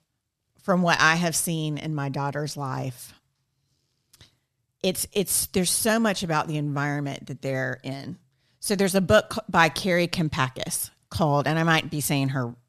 from what i have seen in my daughter's life its it's there's so much about the environment that they're in so there's a book by Carrie Kempakis called, and I might be saying her